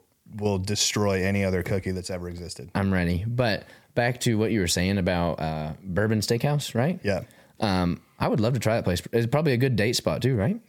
will destroy any other cookie that's ever existed. I'm ready. But back to what you were saying about uh, Bourbon Steakhouse, right? Yeah. Um, I would love to try that place. It's probably a good date spot too, right?